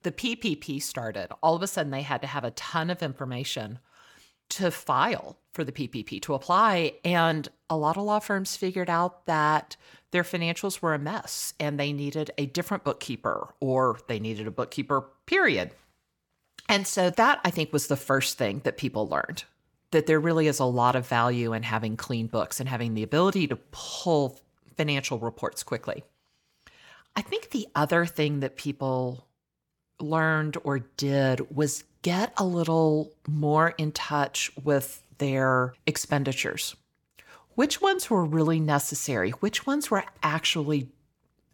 the PPP started. All of a sudden, they had to have a ton of information to file for the PPP to apply. And a lot of law firms figured out that their financials were a mess and they needed a different bookkeeper or they needed a bookkeeper, period. And so that, I think, was the first thing that people learned that there really is a lot of value in having clean books and having the ability to pull financial reports quickly. I think the other thing that people Learned or did was get a little more in touch with their expenditures. Which ones were really necessary? Which ones were actually